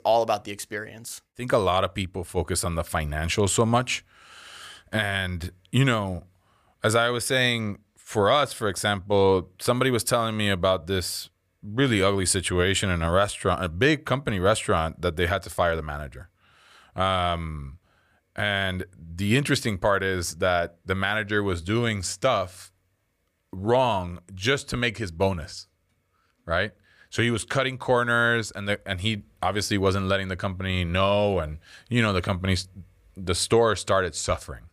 all about the experience. I think a lot of people focus on the financial so much. And, you know, as I was saying, for us, for example, somebody was telling me about this. Really ugly situation in a restaurant a big company restaurant that they had to fire the manager um, and the interesting part is that the manager was doing stuff wrong just to make his bonus right, so he was cutting corners and the, and he obviously wasn't letting the company know, and you know the company's the store started suffering,